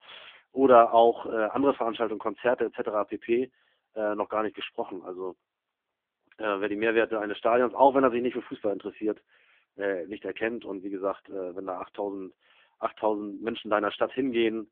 oder auch äh, andere Veranstaltungen, Konzerte etc. pp, äh, noch gar nicht gesprochen. Also äh, wer die Mehrwerte eines Stadions, auch wenn er sich nicht für Fußball interessiert, nicht erkennt und wie gesagt, wenn da 8000, 8.000 Menschen deiner Stadt hingehen,